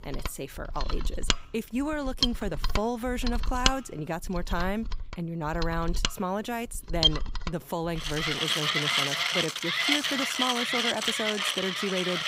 and it's safe for all ages. If you are looking for the full version of clouds and you got some more time and you're not around Smologites, then The full-length version is linked in the show notes. But if you're here for the smaller, shorter episodes that are G-rated,